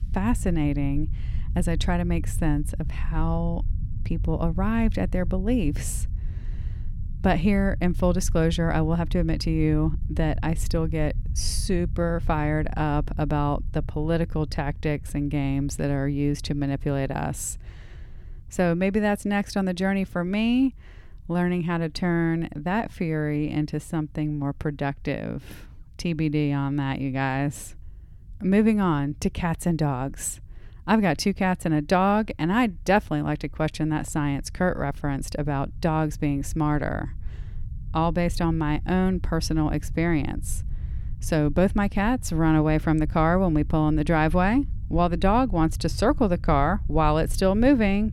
fascinating as I try to make sense of how people arrived at their beliefs. But here, in full disclosure, I will have to admit to you that I still get super fired up about the political tactics and games that are used to manipulate us. So maybe that's next on the journey for me learning how to turn that fury into something more productive. TBD on that, you guys. Moving on to cats and dogs i've got two cats and a dog and i definitely like to question that science kurt referenced about dogs being smarter all based on my own personal experience so both my cats run away from the car when we pull in the driveway while the dog wants to circle the car while it's still moving